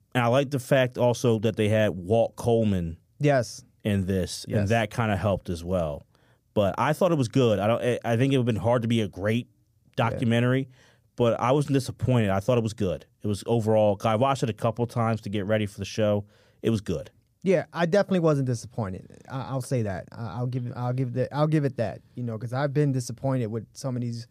and I like the fact also that they had Walt Coleman yes and this yes. and that kind of helped as well but i thought it was good i don't i think it would have been hard to be a great documentary yeah. but i wasn't disappointed i thought it was good it was overall i watched it a couple of times to get ready for the show it was good yeah i definitely wasn't disappointed i'll say that i'll give, I'll give the. i'll give it that you know because i've been disappointed with some of these